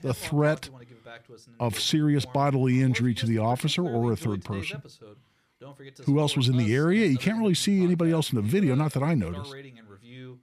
the threat of serious bodily injury to the officer or a third person? Who else was in the area? You can't really see anybody else in the video, not that I noticed.